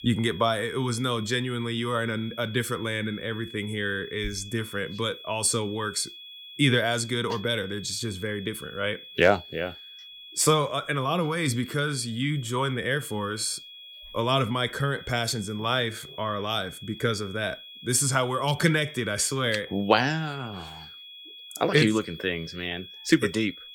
you can get by. It was no, genuinely, you are in a, a different land and everything here is different, but also works either as good or better. They're just, just very different, right? Yeah, yeah. So, uh, in a lot of ways, because you joined the Air Force, a lot of my current passions in life are alive because of that. This is how we're all connected, I swear. Wow. I like it's, you looking things, man. Super it deep.